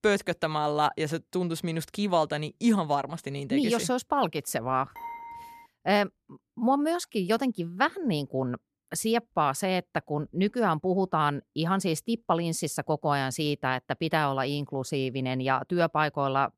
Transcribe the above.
pöytköttämällä ja se tuntuisi minusta kivalta, niin ihan varmasti niin tekisi. Niin, jos se olisi palkitsevaa. on myöskin jotenkin vähän niin kuin sieppaa se, että kun nykyään puhutaan ihan siis tippalinssissä koko ajan siitä, että pitää olla inklusiivinen ja työpaikoilla